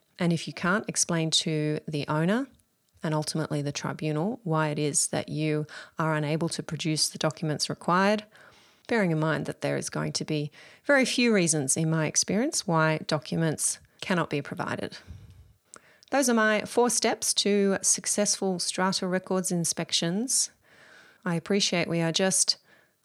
And if you can't, explain to the owner and ultimately the tribunal why it is that you are unable to produce the documents required, bearing in mind that there is going to be very few reasons, in my experience, why documents cannot be provided. Those are my four steps to successful strata records inspections. I appreciate we are just